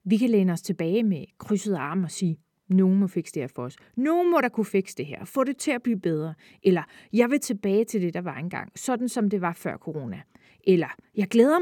Vi kan læne os tilbage med krydset arme og sige, nogen må fikse det her for os. Nogen må der kunne fikse det her. Få det til at blive bedre. Eller, jeg vil tilbage til det, der var engang. Sådan som det var før corona. Eller, jeg glæder